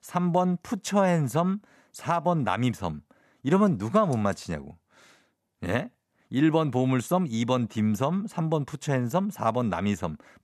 3번 푸처엔섬, 4번 남임섬 이러면 누가 못맞히냐고 예? 1번 보물섬, 2번 딤섬, 3번 푸처 헨섬, 4번 남이섬.